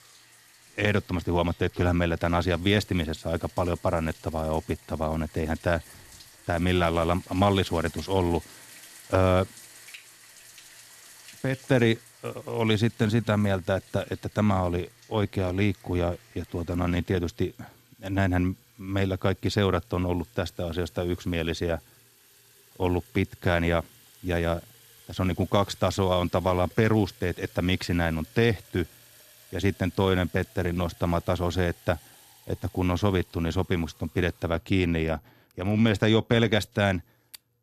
Ehdottomasti huomaatte, että kyllähän meillä tämän asian viestimisessä aika paljon parannettavaa ja opittavaa on, ettei tämä, tämä millään lailla mallisuoritus ollut. Ö, Petteri oli sitten sitä mieltä, että että tämä oli oikea liikkuja. Ja tuotana, niin tietysti näinhän meillä kaikki seurat on ollut tästä asiasta yksimielisiä ollut pitkään. Ja, ja, ja tässä on niin kuin kaksi tasoa, on tavallaan perusteet, että miksi näin on tehty. Ja sitten toinen Petterin nostama taso se, että, että, kun on sovittu, niin sopimukset on pidettävä kiinni. Ja, ja mun mielestä jo pelkästään,